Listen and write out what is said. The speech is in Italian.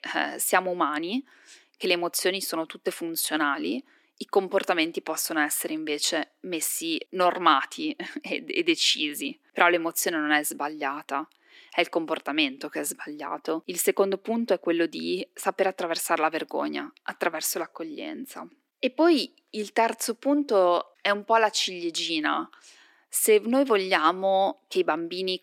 siamo umani, che le emozioni sono tutte funzionali, i comportamenti possono essere invece messi normati e, e decisi. Però l'emozione non è sbagliata. È il comportamento che è sbagliato. Il secondo punto è quello di saper attraversare la vergogna attraverso l'accoglienza. E poi il terzo punto è un po' la ciliegina. Se noi vogliamo che i bambini